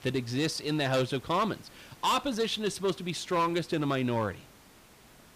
that exists in the House of Commons. Opposition is supposed to be strongest in a minority.